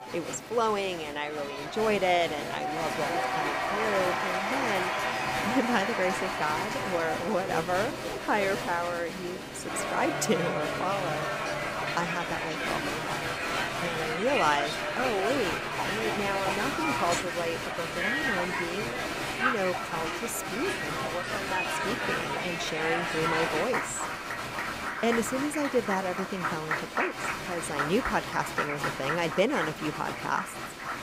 it was flowing and i really enjoyed it and i loved what was coming through and then by the grace of god or whatever higher power you subscribe to or follow i had that light bulb moment and i realized oh wait right now i'm not being called to write a book at all i'm being you know, called to speak and to work on that speaking and sharing through my voice. And as soon as I did that, everything fell into place because I knew podcasting was a thing. I'd been on a few podcasts